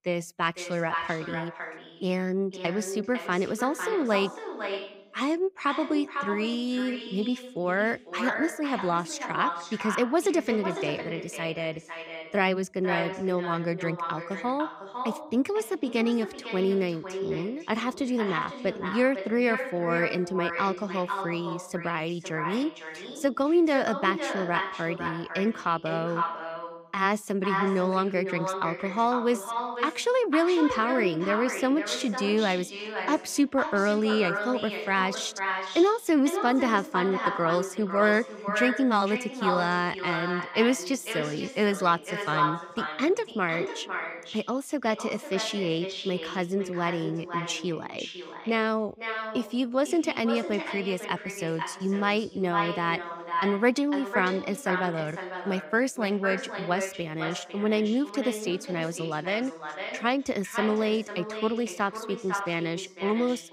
this bachelorette party. And it was super fun. It was also like, I'm probably three, maybe four. I honestly have lost track because it was a definitive day that I decided. That I was gonna no longer drink alcohol. I think it was the beginning of 2019. I'd have to do the math, but year three or four into my alcohol free sobriety journey. So, going to a bachelorette party in Cabo as somebody who no longer drinks alcohol was actually really empowering. There was so much to do. I was up super early, I felt refreshed. And also, it was fun to have fun with the girls who were drinking all the tequila, and it was just silly. It was lots of fun. The end of March, I also got to officiate my cousin's wedding in Chile. Now, if you've listened to any of my previous episodes, you might know that I'm originally from El Salvador my first language was spanish and when i moved to the states when i was 11 trying to assimilate i totally stopped speaking spanish almost